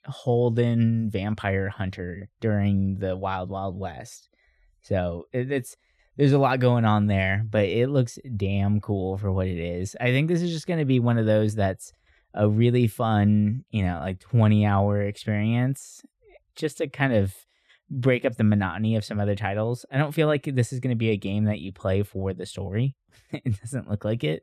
holding vampire hunter during the Wild Wild West. So it's there's a lot going on there, but it looks damn cool for what it is. I think this is just going to be one of those that's a really fun, you know, like twenty hour experience, just to kind of break up the monotony of some other titles. I don't feel like this is going to be a game that you play for the story. it doesn't look like it.